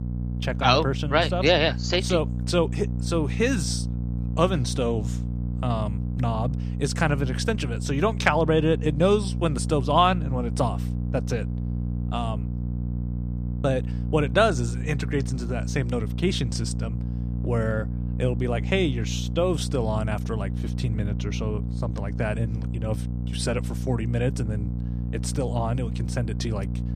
check on oh, the person right and stuff. yeah yeah Safe so here. so so his oven stove um knob is kind of an extension of it so you don't calibrate it it knows when the stove's on and when it's off that's it um but what it does is it integrates into that same notification system where it'll be like hey your stove's still on after like 15 minutes or so something like that and you know if you set it for 40 minutes and then it's still on it can send it to you like